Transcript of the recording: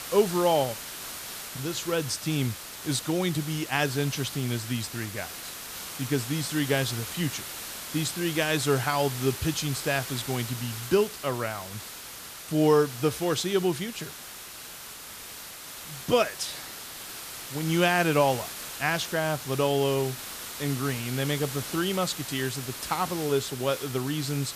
overall, this Reds team is going to be as interesting as these three guys because these three guys are the future. These three guys are how the pitching staff is going to be built around for the foreseeable future. But when you add it all up, Ashcraft, Ladolo, and green, they make up the three Musketeers at the top of the list. Of what the reasons